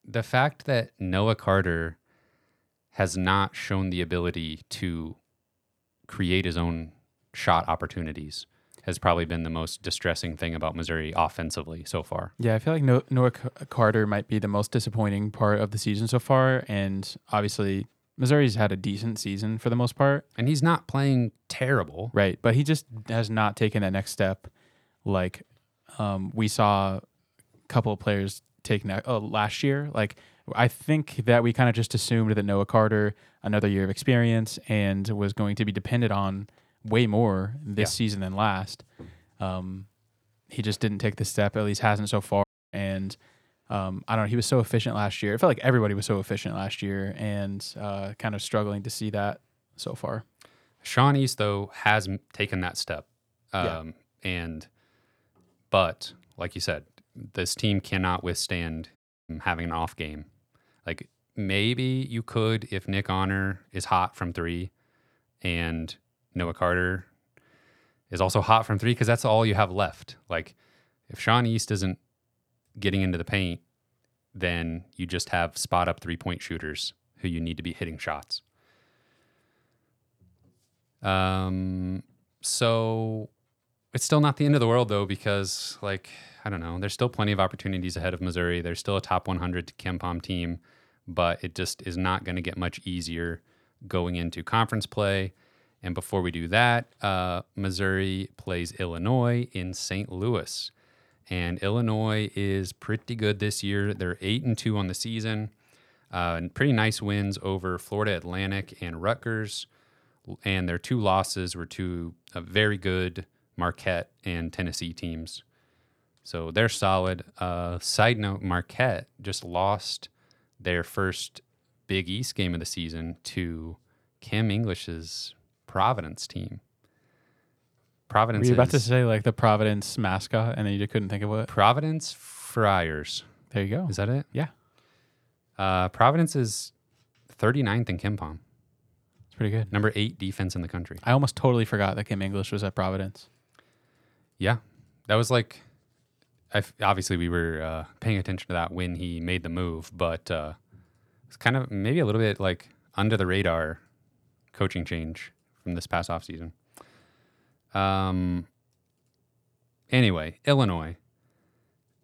the fact that Noah Carter has not shown the ability to create his own shot opportunities has probably been the most distressing thing about Missouri offensively so far. Yeah, I feel like Noah C- Carter might be the most disappointing part of the season so far. And obviously, Missouri's had a decent season for the most part. And he's not playing terrible. Right. But he just has not taken that next step like um, we saw a couple of players take ne- uh, last year. Like, I think that we kind of just assumed that Noah Carter, another year of experience, and was going to be depended on way more this yeah. season than last. Um, he just didn't take the step, at least hasn't so far. And. Um, I don't know. He was so efficient last year. It felt like everybody was so efficient last year and uh, kind of struggling to see that so far. Sean East, though, has taken that step. Um, yeah. and But like you said, this team cannot withstand him having an off game. Like maybe you could if Nick Honor is hot from three and Noah Carter is also hot from three because that's all you have left. Like if Sean East isn't, Getting into the paint, then you just have spot up three point shooters who you need to be hitting shots. Um, so it's still not the end of the world, though, because, like, I don't know, there's still plenty of opportunities ahead of Missouri. There's still a top 100 Kempom team, but it just is not going to get much easier going into conference play. And before we do that, uh, Missouri plays Illinois in St. Louis. And Illinois is pretty good this year. They're 8 and 2 on the season. Uh, and pretty nice wins over Florida Atlantic and Rutgers. And their two losses were to a very good Marquette and Tennessee teams. So they're solid. Uh, side note Marquette just lost their first Big East game of the season to Kim English's Providence team. Providence. Were you about is, to say like the Providence mascot and then you just couldn't think of what? Providence Friars. There you go. Is that it? Yeah. Uh, Providence is 39th in Kim Pom. It's pretty good. Number eight defense in the country. I almost totally forgot that Kim English was at Providence. Yeah. That was like, I've, obviously, we were uh, paying attention to that when he made the move, but uh, it's kind of maybe a little bit like under the radar coaching change from this past off season. Um anyway, Illinois.